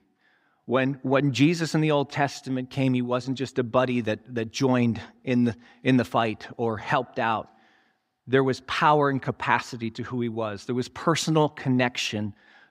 When, when Jesus in the Old Testament came, he wasn't just a buddy that, that joined in the, in the fight or helped out. There was power and capacity to who he was. There was personal connection,